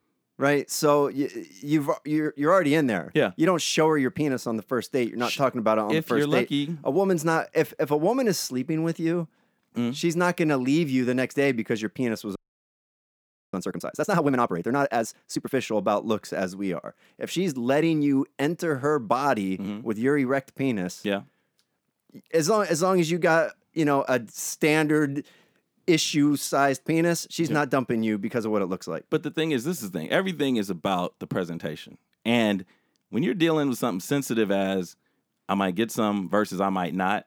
Right. So you have you're, you're already in there. Yeah. You don't show her your penis on the first date. You're not talking about it on if the first you're lucky. date. A woman's not if, if a woman is sleeping with you, mm-hmm. she's not gonna leave you the next day because your penis was uncircumcised. That's not how women operate. They're not as superficial about looks as we are. If she's letting you enter her body mm-hmm. with your erect penis, yeah, as long as long as you got, you know, a standard Issue-sized penis. She's yeah. not dumping you because of what it looks like. But the thing is, this is the thing. Everything is about the presentation. And when you're dealing with something sensitive as I might get some versus I might not,